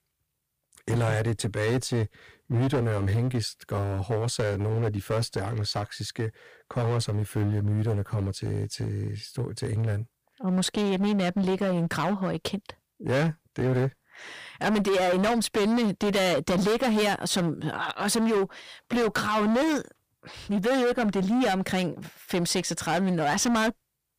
Eller er det tilbage til myterne om Hengist og Horsa, nogle af de første angelsaksiske konger, som ifølge myterne kommer til, til, til, til England? Og måske en af dem ligger i en gravhøj kendt. Ja, det er jo det. Jamen, det er enormt spændende. Det, der, der ligger her, som, og som jo blev gravet ned. Vi ved jo ikke, om det er lige omkring 536 når Der er så meget